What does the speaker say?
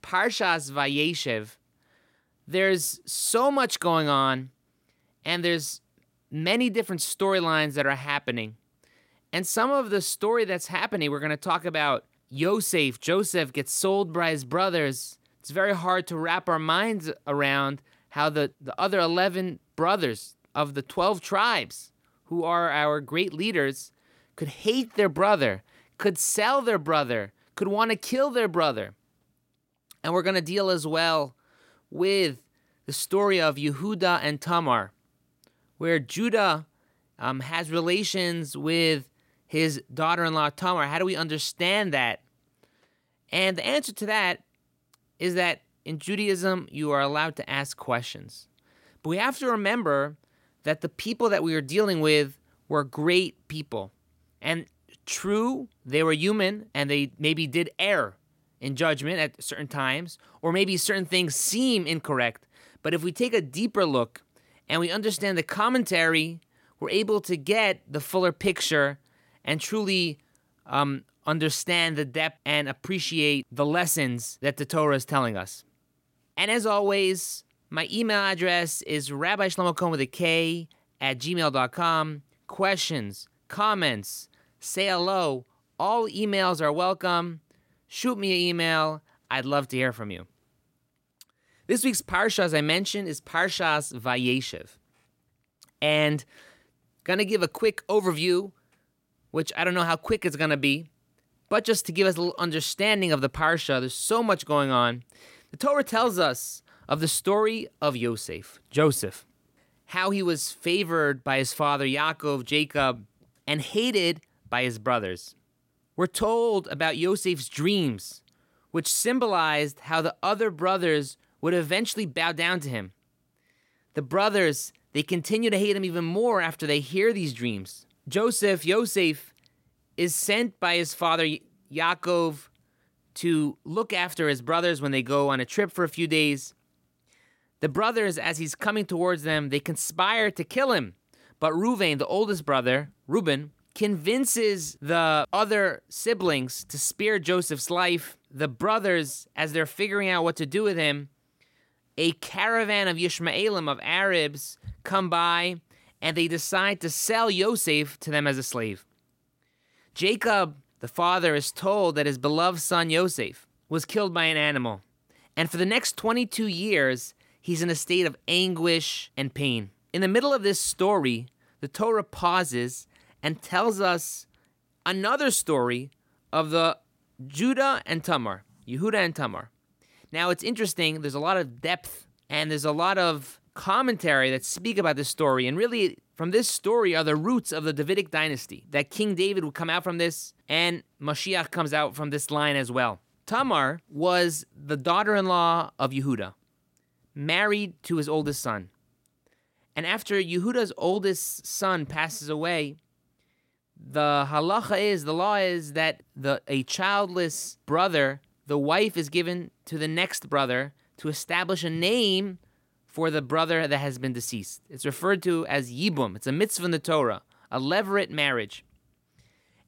Parshas VaYeshev, there's so much going on, and there's many different storylines that are happening. And some of the story that's happening, we're going to talk about Yosef. Joseph gets sold by his brothers. It's very hard to wrap our minds around how the, the other 11 brothers of the 12 tribes, who are our great leaders, could hate their brother, could sell their brother, could want to kill their brother. And we're going to deal as well with the story of Yehuda and Tamar, where Judah um, has relations with. His daughter in law, Tamar, how do we understand that? And the answer to that is that in Judaism, you are allowed to ask questions. But we have to remember that the people that we are dealing with were great people. And true, they were human and they maybe did err in judgment at certain times, or maybe certain things seem incorrect. But if we take a deeper look and we understand the commentary, we're able to get the fuller picture. And truly um, understand the depth and appreciate the lessons that the Torah is telling us. And as always, my email address is Rabbi Slamoko with A K at gmail.com. Questions, comments, Say hello. All emails are welcome. Shoot me an email. I'd love to hear from you. This week's Parsha, as I mentioned, is Parsha's VaYeshev, And I' going to give a quick overview. Which I don't know how quick it's gonna be, but just to give us a little understanding of the parsha, there's so much going on. The Torah tells us of the story of Yosef, Joseph, how he was favored by his father Yaakov, Jacob, and hated by his brothers. We're told about Yosef's dreams, which symbolized how the other brothers would eventually bow down to him. The brothers, they continue to hate him even more after they hear these dreams. Joseph, Yosef, is sent by his father Yaakov to look after his brothers when they go on a trip for a few days. The brothers, as he's coming towards them, they conspire to kill him. But Ruvain, the oldest brother, Reuben, convinces the other siblings to spare Joseph's life. The brothers, as they're figuring out what to do with him, a caravan of Yishmaelim of Arabs come by. And they decide to sell Yosef to them as a slave. Jacob, the father, is told that his beloved son Yosef was killed by an animal. And for the next 22 years, he's in a state of anguish and pain. In the middle of this story, the Torah pauses and tells us another story of the Judah and Tamar, Yehuda and Tamar. Now, it's interesting, there's a lot of depth and there's a lot of Commentary that speak about this story, and really from this story are the roots of the Davidic dynasty that King David would come out from this, and Mashiach comes out from this line as well. Tamar was the daughter-in-law of Yehuda, married to his oldest son. And after Yehuda's oldest son passes away, the Halacha is the law is that the a childless brother, the wife is given to the next brother to establish a name. For the brother that has been deceased, it's referred to as yibum. It's a mitzvah in the Torah, a levirate marriage.